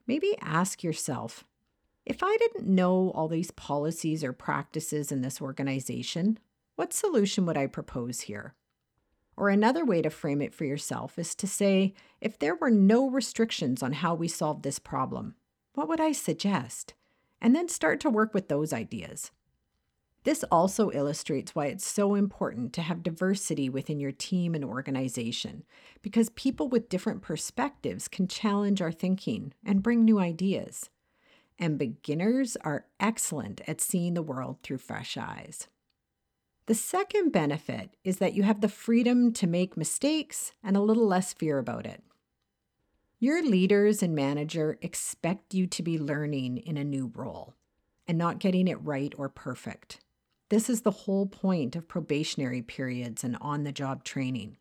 maybe ask yourself if I didn't know all these policies or practices in this organization, what solution would I propose here? Or another way to frame it for yourself is to say if there were no restrictions on how we solve this problem, what would I suggest? And then start to work with those ideas. This also illustrates why it's so important to have diversity within your team and organization because people with different perspectives can challenge our thinking and bring new ideas. And beginners are excellent at seeing the world through fresh eyes. The second benefit is that you have the freedom to make mistakes and a little less fear about it. Your leaders and manager expect you to be learning in a new role and not getting it right or perfect. This is the whole point of probationary periods and on the job training.